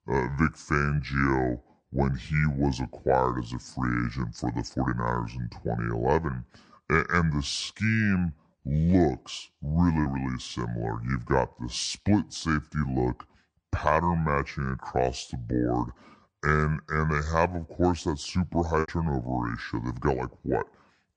Vic Fangio when he was acquired as a free agent for the 49ers in 2011 and, and the scheme looks really, really similar. You've got the split safety look, pattern matching across the board, and, and they have, of course, that super high turnover ratio. they've got like what?